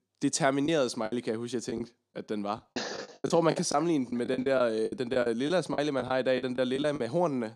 determineret smiley, kan jeg huske, jeg tænkte, at den var. Jeg tror, man kan sammenligne den med den der, øh, der lilla smiley, man har i dag. Den der lilla med hornene,